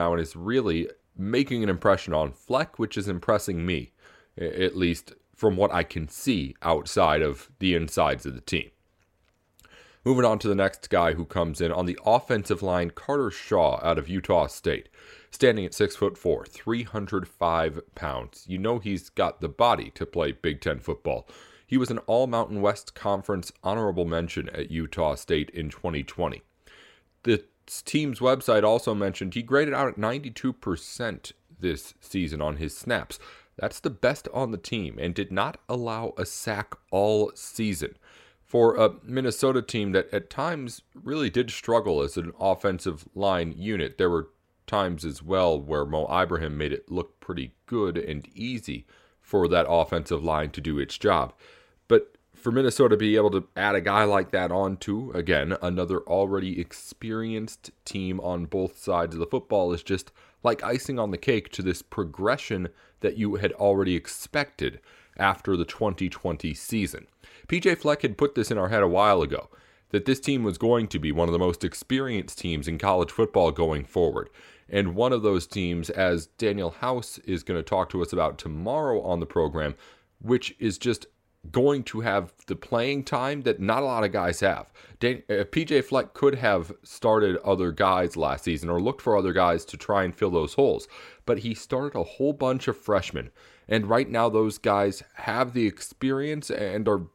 and is really making an impression on Fleck, which is impressing me, at least from what I can see outside of the insides of the team. Moving on to the next guy who comes in on the offensive line, Carter Shaw out of Utah State. Standing at 6'4, 305 pounds. You know he's got the body to play Big Ten football. He was an All Mountain West Conference honorable mention at Utah State in 2020. The team's website also mentioned he graded out at 92% this season on his snaps. That's the best on the team and did not allow a sack all season for a Minnesota team that at times really did struggle as an offensive line unit there were times as well where Mo Ibrahim made it look pretty good and easy for that offensive line to do its job but for Minnesota to be able to add a guy like that on to again another already experienced team on both sides of the football is just like icing on the cake to this progression that you had already expected after the 2020 season PJ Fleck had put this in our head a while ago that this team was going to be one of the most experienced teams in college football going forward. And one of those teams, as Daniel House is going to talk to us about tomorrow on the program, which is just going to have the playing time that not a lot of guys have. PJ Fleck could have started other guys last season or looked for other guys to try and fill those holes, but he started a whole bunch of freshmen. And right now, those guys have the experience and are.